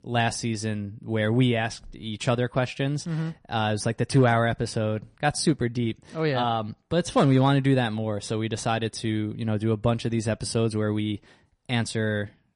Last season, where we asked each other questions, mm-hmm. uh, it was like the two hour episode, got super deep. Oh, yeah. Um, but it's fun. We want to do that more. So we decided to, you know, do a bunch of these episodes where we answer